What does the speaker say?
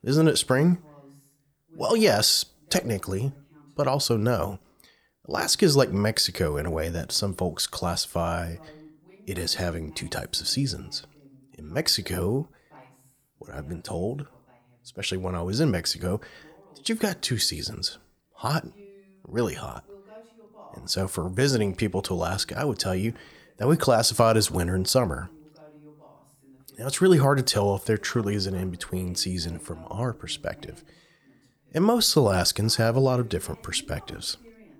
isn't it spring? Well, yes, technically, but also no. Alaska's like Mexico in a way that some folks classify it as having two types of seasons. In Mexico, what I've been told, especially when I was in Mexico, that you've got two seasons: hot, really hot. And so, for visiting people to Alaska, I would tell you that we classify it as winter and summer. Now, it's really hard to tell if there truly is an in between season from our perspective. And most Alaskans have a lot of different perspectives.